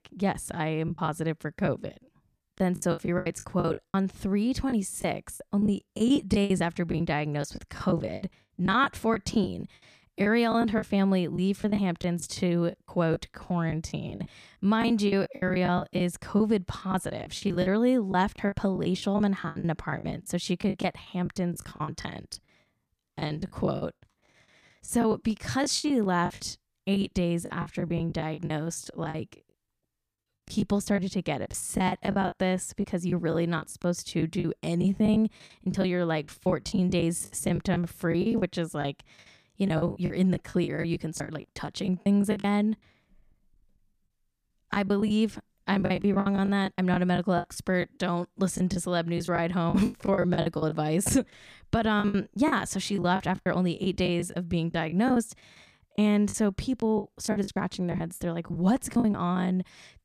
yes i am positive for covid then sophie writes quote on 326 only 8 days after being diagnosed with covid not 14 ariel and her family leave for the hamptons to quote quarantine mind you ariel is covid positive she literally left her palatial manhattan apartment so she could get hamptons content End quote. So, because she left eight days after being diagnosed, like people started to get upset about this because you're really not supposed to do anything until you're like 14 days symptom free, which is like, you know, you're in the clear, you can start like touching things again. I believe. I might be wrong on that. I'm not a medical expert. Don't listen to Celeb News Ride Home for medical advice. But um yeah, so she left after only 8 days of being diagnosed. And so people started scratching their heads. They're like, "What's going on?"